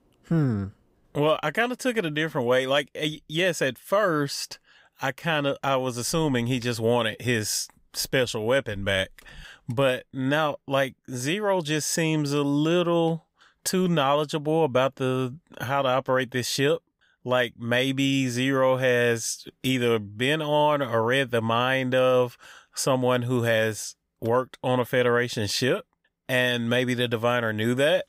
Hmm. Well, I kind of took it a different way. Like, yes, at first, I kind of I was assuming he just wanted his special weapon back but now like zero just seems a little too knowledgeable about the how to operate this ship like maybe zero has either been on or read the mind of someone who has worked on a federation ship and maybe the diviner knew that